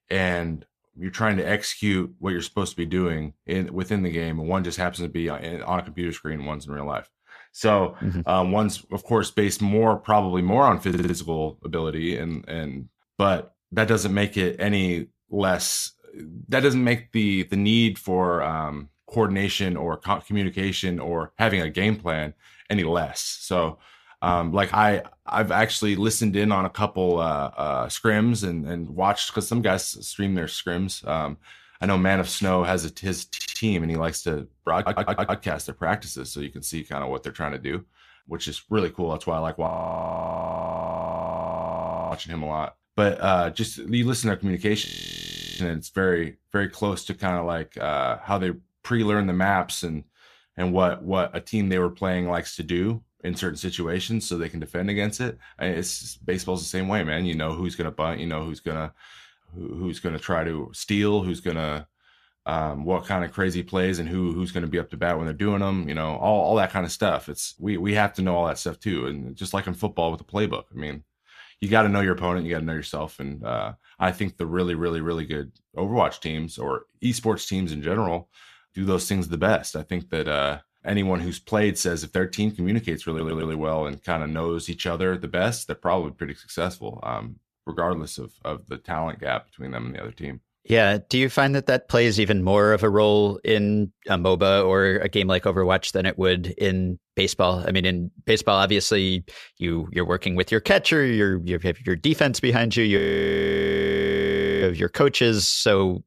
and you're trying to execute what you're supposed to be doing in within the game. And one just happens to be on a computer screen. And one's in real life, so mm-hmm. uh, one's of course based more probably more on physical ability. And and but that doesn't make it any less. That doesn't make the the need for um, coordination or communication or having a game plan any less. So um, like I, I've actually listened in on a couple uh, uh, scrims and, and watched because some guys stream their scrims. Um, I know Man of Snow has a, his team and he likes to broadcast their practices so you can see kind of what they're trying to do, which is really cool. That's why I like watching him a lot. But uh, just you listen to communication and it's very, very close to kind of like uh, how they pre-learn the maps and and what what a team they were playing likes to do in certain situations so they can defend against it I mean, it's just, baseball's the same way man you know who's gonna bunt. you know who's gonna who, who's gonna try to steal who's gonna um what kind of crazy plays and who who's gonna be up to bat when they're doing them you know all, all that kind of stuff it's we we have to know all that stuff too and just like in football with a playbook i mean you got to know your opponent you got to know yourself and uh i think the really really really good overwatch teams or esports teams in general do those things the best i think that uh Anyone who's played says if their team communicates really well and kind of knows each other the best, they're probably pretty successful, um, regardless of of the talent gap between them and the other team. Yeah. Do you find that that plays even more of a role in a MOBA or a game like Overwatch than it would in baseball? I mean, in baseball, obviously you you're working with your catcher, you you have your defense behind you, you have your coaches, so